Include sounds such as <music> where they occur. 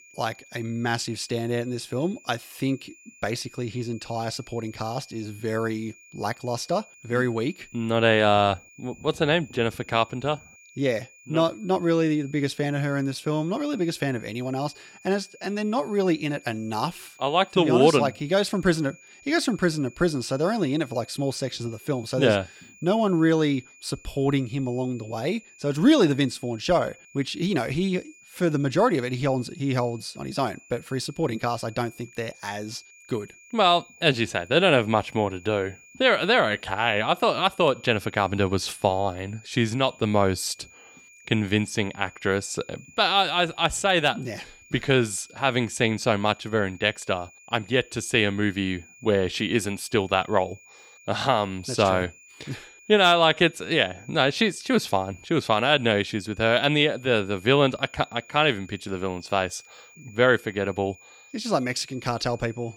like a massive standout in this film, I think basically his entire supporting cast is very lackluster, very weak. Not a uh what's her name, Jennifer Carpenter? Yeah, nope. not not really the biggest fan of her in this film. Not really the biggest fan of anyone else, and it's, and they're not really in it enough. I like the to warden. like he goes from prison to he goes from prison to prison, so they're only in it for like small sections of the film. So there's yeah. no one really supporting him along the way. So it's really the Vince Vaughn show, which you know he. For the majority of it he holds he holds on his own. But for his supporting cast, I don't think they're as good. Well, as you say, they don't have much more to do. They're they're okay. I thought I thought Jennifer Carpenter was fine. She's not the most convincing actress. But I I, I say that yeah. because having seen so much of her in Dexter, I'm yet to see a movie where she isn't still that role. Um That's so true. <laughs> You know like it's yeah no she's she was fine she was fine I had no issues with her and the the the villains I can't, I can't even picture the villains face very forgettable It's just like mexican cartel people